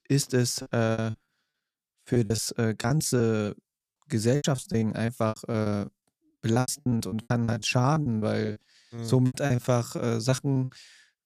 ist es äh, für das äh, ganze Gesellschaftsding einfach äh, belastend und kann halt schaden, weil mhm. somit einfach äh, Sachen